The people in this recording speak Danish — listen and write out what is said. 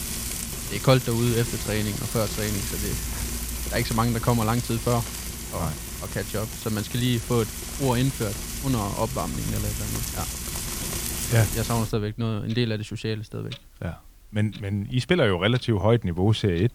det er koldt derude efter træning og før træning, så det, der er ikke så mange, der kommer lang tid før og, catch up. Så man skal lige få et ord indført under opvarmningen eller et eller andet. Ja. Så ja. Jeg savner stadigvæk noget, en del af det sociale stadig. Ja. Men, men, I spiller jo relativt højt niveau, serie 1.